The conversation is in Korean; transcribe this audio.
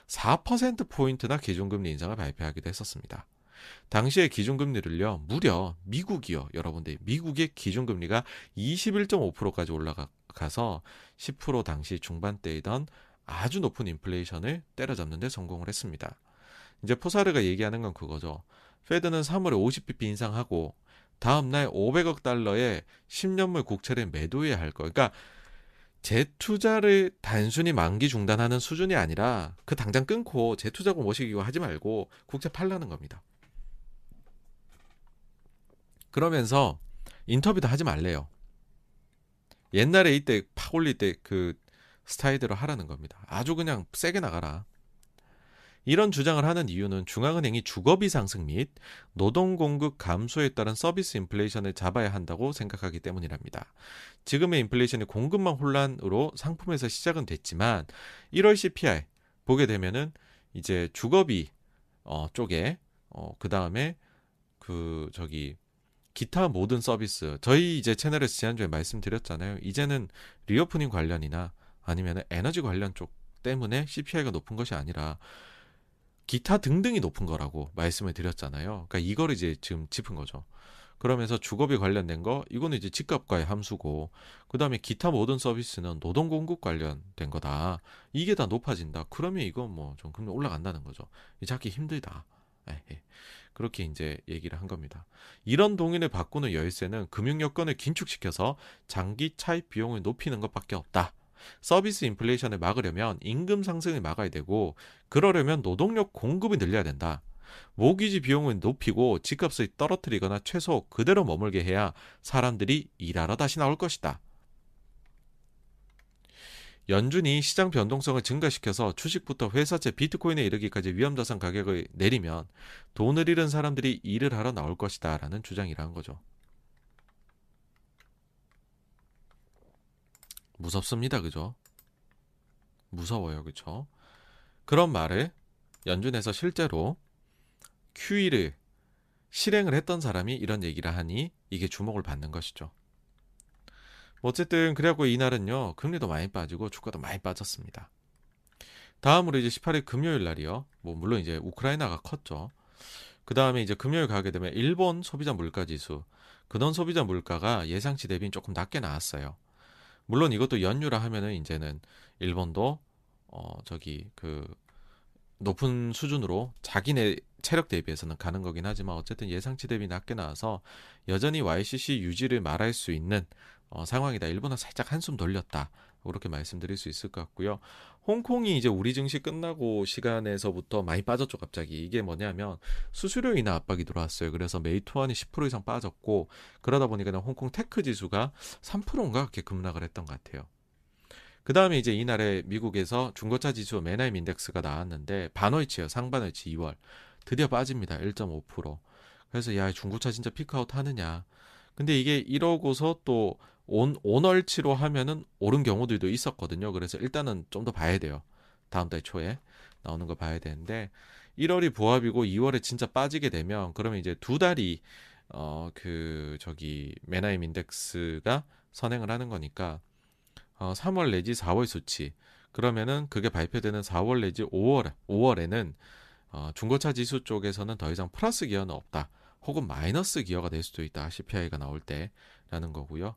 4%포인트나 기준금리 인상을 발표하기도 했었습니다 당시의 기준금리를요 무려 미국이요 여러분들 미국의 기준금리가 21.5%까지 올라가서 10% 당시 중반대이던 아주 높은 인플레이션을 때려잡는 데 성공을 했습니다 이제 포사르가 얘기하는 건 그거죠 패드는 3월에 50bp 인상하고 다음 날 500억 달러에 10년물 국채를 매도해야 할거 그러니까 재투자를 단순히 만기 중단하는 수준이 아니라 그 당장 끊고 재투자고 모시기고 하지 말고 국채 팔라는 겁니다. 그러면서 인터뷰도 하지 말래요. 옛날에 이때 파올릴때그 스타일대로 하라는 겁니다. 아주 그냥 세게 나가라. 이런 주장을 하는 이유는 중앙은행이 주거비 상승 및 노동 공급 감소에 따른 서비스 인플레이션을 잡아야 한다고 생각하기 때문이랍니다. 지금의 인플레이션이 공급망 혼란으로 상품에서 시작은 됐지만 1월 CPI 보게 되면은 이제 주거비 어 쪽에 어 그다음에 그 저기 기타 모든 서비스. 저희 이제 채널에서 지난주에 말씀드렸잖아요. 이제는 리오프닝 관련이나 아니면은 에너지 관련 쪽 때문에 CPI가 높은 것이 아니라 기타 등등이 높은 거라고 말씀을 드렸잖아요. 그니까 러 이걸 이제 지금 짚은 거죠. 그러면서 주거비 관련된 거, 이거는 이제 집값과의 함수고, 그 다음에 기타 모든 서비스는 노동공급 관련된 거다. 이게 다 높아진다. 그러면 이건 뭐좀 올라간다는 거죠. 잡기 힘들다. 그렇게 이제 얘기를 한 겁니다. 이런 동인을 바꾸는 열쇠는 금융여건을 긴축시켜서 장기 차입 비용을 높이는 것밖에 없다. 서비스 인플레이션을 막으려면 임금 상승을 막아야 되고 그러려면 노동력 공급이 늘려야 된다 모기지 비용을 높이고 집값을 떨어뜨리거나 최소 그대로 머물게 해야 사람들이 일하러 다시 나올 것이다 연준이 시장 변동성을 증가시켜서 주식부터 회사채 비트코인에 이르기까지 위험자산 가격을 내리면 돈을 잃은 사람들이 일을 하러 나올 것이다 라는 주장이라는 거죠 무섭습니다, 그죠? 무서워요, 그죠? 렇 그런 말을 연준에서 실제로 QE를 실행을 했던 사람이 이런 얘기를 하니 이게 주목을 받는 것이죠. 어쨌든, 그래갖고 이날은요, 금리도 많이 빠지고 주가도 많이 빠졌습니다. 다음으로 이제 18일 금요일 날이요. 뭐 물론 이제 우크라이나가 컸죠. 그 다음에 이제 금요일 가게 되면 일본 소비자 물가지수. 그원 소비자 물가가 예상치 대비 조금 낮게 나왔어요. 물론 이것도 연유라 하면은 이제는 일본도, 어, 저기, 그, 높은 수준으로 자기네 체력 대비해서는 가는 거긴 하지만 어쨌든 예상치 대비 낮게 나와서 여전히 YCC 유지를 말할 수 있는 어 상황이다. 일본은 살짝 한숨 돌렸다. 그렇게 말씀드릴 수 있을 것 같고요. 홍콩이 이제 우리 증시 끝나고 시간에서부터 많이 빠졌죠 갑자기. 이게 뭐냐면 수수료 인하 압박이 들어왔어요. 그래서 메이트안이10% 이상 빠졌고 그러다 보니까 홍콩 테크 지수가 3%인가 그렇게 급락을 했던 것 같아요. 그 다음에 이제 이날에 미국에서 중고차 지수 메나임 인덱스가 나왔는데 반월치요 상반월치 2월 드디어 빠집니다. 1.5% 그래서 야 중고차 진짜 피크아웃 하느냐. 근데 이게 이러고서 또 온, 온월치로 하면은 오른 경우들도 있었거든요. 그래서 일단은 좀더 봐야 돼요. 다음 달 초에 나오는 거 봐야 되는데, 1월이 부합이고 2월에 진짜 빠지게 되면, 그러면 이제 두 달이, 어, 그, 저기, 메나임 인덱스가 선행을 하는 거니까, 어, 3월 내지 4월 수치. 그러면은 그게 발표되는 4월 내지 5월, 5월에는, 어, 중고차 지수 쪽에서는 더 이상 플러스 기어는 없다. 혹은 마이너스 기여가 될 수도 있다. CPI가 나올 때라는 거고요.